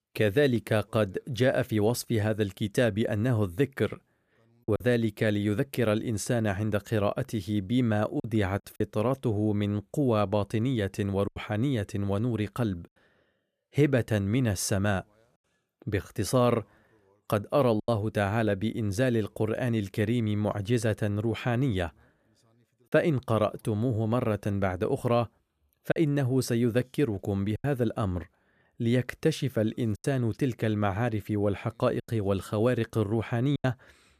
كذلك قد جاء في وصف هذا الكتاب انه الذكر وذلك ليذكر الانسان عند قراءته بما اودعت فطرته من قوى باطنيه وروحانيه ونور قلب هبة من السماء. باختصار، قد أرى الله تعالى بإنزال القرآن الكريم معجزة روحانية، فإن قرأتموه مرة بعد أخرى، فإنه سيذكركم بهذا الأمر ليكتشف الإنسان تلك المعارف والحقائق والخوارق الروحانية